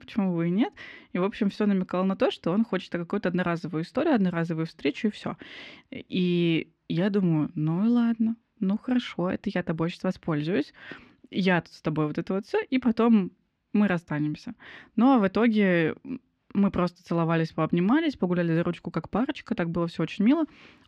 почему бы и нет. И, в общем, все намекало на то, что он хочет какую-то одноразовую историю, одноразовую встречу и все. И я думаю, ну и ладно, ну хорошо, это я тобой больше воспользуюсь я тут с тобой вот это вот все, и потом мы расстанемся. Но ну, а в итоге мы просто целовались, пообнимались, погуляли за ручку как парочка, так было все очень мило.